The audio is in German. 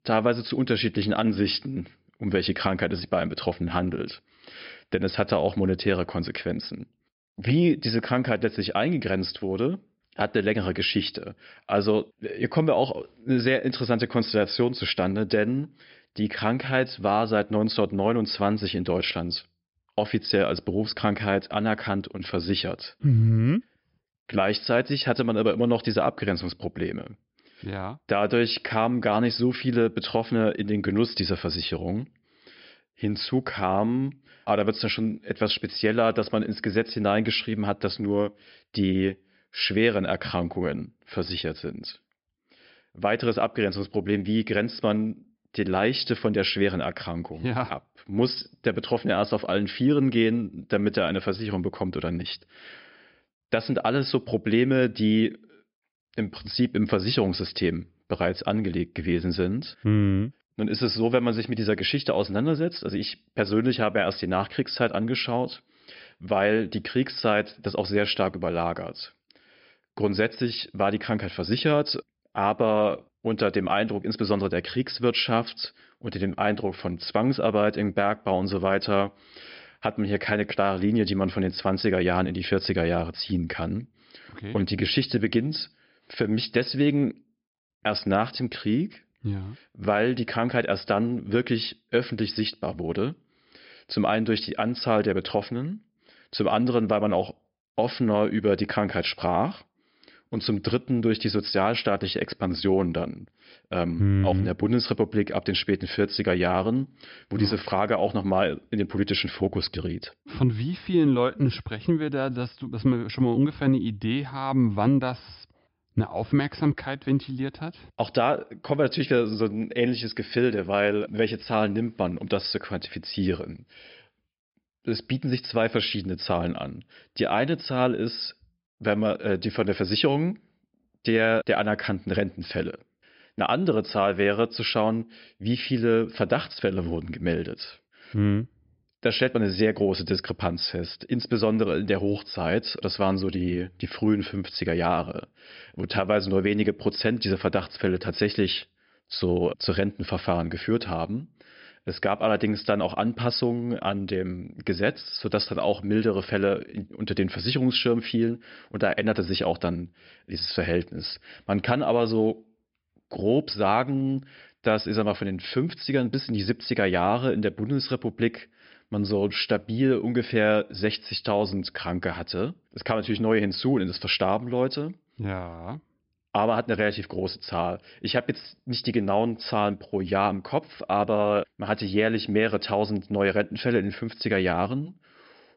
teilweise zu unterschiedlichen Ansichten, um welche Krankheit es sich bei einem Betroffenen handelt. Denn es hatte auch monetäre Konsequenzen. Wie diese Krankheit letztlich eingegrenzt wurde, hat eine längere Geschichte. Also, hier kommen wir auch eine sehr interessante Konstellation zustande, denn die Krankheit war seit 1929 in Deutschland offiziell als Berufskrankheit anerkannt und versichert. Mhm. Gleichzeitig hatte man aber immer noch diese Abgrenzungsprobleme. Ja. Dadurch kamen gar nicht so viele Betroffene in den Genuss dieser Versicherung. Hinzu kam, aber da wird es dann ja schon etwas spezieller, dass man ins Gesetz hineingeschrieben hat, dass nur die schweren Erkrankungen versichert sind. Weiteres Abgrenzungsproblem, wie grenzt man die leichte von der schweren Erkrankung ja. ab. Muss der Betroffene erst auf allen vieren gehen, damit er eine Versicherung bekommt oder nicht? Das sind alles so Probleme, die im Prinzip im Versicherungssystem bereits angelegt gewesen sind. Mhm. Nun ist es so, wenn man sich mit dieser Geschichte auseinandersetzt, also ich persönlich habe ja erst die Nachkriegszeit angeschaut, weil die Kriegszeit das auch sehr stark überlagert. Grundsätzlich war die Krankheit versichert, aber unter dem Eindruck, insbesondere der Kriegswirtschaft, unter dem Eindruck von Zwangsarbeit im Bergbau und so weiter, hat man hier keine klare Linie, die man von den 20er Jahren in die 40er Jahre ziehen kann. Okay. Und die Geschichte beginnt für mich deswegen erst nach dem Krieg, ja. weil die Krankheit erst dann wirklich öffentlich sichtbar wurde. Zum einen durch die Anzahl der Betroffenen, zum anderen, weil man auch offener über die Krankheit sprach. Und zum Dritten durch die sozialstaatliche Expansion dann, ähm, mhm. auch in der Bundesrepublik ab den späten 40er Jahren, wo ja. diese Frage auch noch mal in den politischen Fokus geriet. Von wie vielen Leuten sprechen wir da, dass, du, dass wir schon mal ungefähr eine Idee haben, wann das eine Aufmerksamkeit ventiliert hat? Auch da kommen wir natürlich wieder so ein ähnliches Gefilde, weil welche Zahlen nimmt man, um das zu quantifizieren? Es bieten sich zwei verschiedene Zahlen an. Die eine Zahl ist... Wenn man die von der Versicherung der, der anerkannten Rentenfälle. Eine andere Zahl wäre zu schauen, wie viele Verdachtsfälle wurden gemeldet. Hm. Da stellt man eine sehr große Diskrepanz fest, insbesondere in der Hochzeit, das waren so die, die frühen 50er Jahre, wo teilweise nur wenige Prozent dieser Verdachtsfälle tatsächlich zu, zu Rentenverfahren geführt haben. Es gab allerdings dann auch Anpassungen an dem Gesetz, sodass dann auch mildere Fälle unter den Versicherungsschirm fielen und da änderte sich auch dann dieses Verhältnis. Man kann aber so grob sagen, dass es sag einmal von den 50ern bis in die 70er Jahre in der Bundesrepublik man so stabil ungefähr 60.000 Kranke hatte. Es kamen natürlich neue hinzu und es verstarben Leute. Ja aber hat eine relativ große Zahl. Ich habe jetzt nicht die genauen Zahlen pro Jahr im Kopf, aber man hatte jährlich mehrere tausend neue Rentenfälle in den 50er Jahren